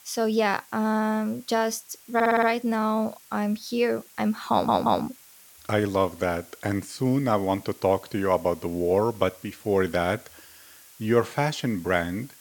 So, yeah, um, just right now I'm here, I'm home. I love that. And soon I want to talk to you about the war. But before that, your fashion brand,